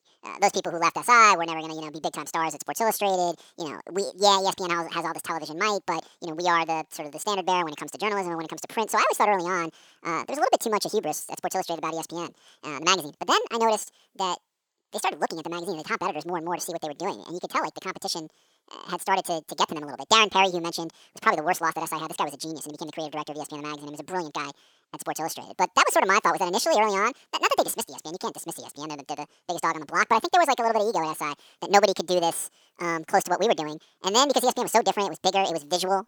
uh, those people who left SI were never gonna, you know, be big time stars at Sports Illustrated. You know, we yeah, ESPN has all this television might, but you know, we are the sort of the standard bearer when it comes to journalism and when it comes to print. So I always thought early on uh, there was a little bit too much of hubris at Sports Illustrated about ESPN, uh, the magazine. But then I noticed that. They started looking at the magazine and the top editors more and more to see what they were doing. And you could tell, like, the competition had started to to get to them a little bit. Darren Perry, who mentioned, was probably the worst loss that SI had. This guy was a genius, and he became the creative director of ESPN, the magazine. I mean, he was a brilliant guy at Sports Illustrated. But that was sort of my thought was that initially, early on, that, not that they dismissed ESPN. You can't dismiss ESPN, they're the, they're the biggest dog on the block. But I think there was, like, a little bit of ego at SI. That nobody could do this um, close to what we were doing, and then because ESPN was so different, it was bigger, it was visual,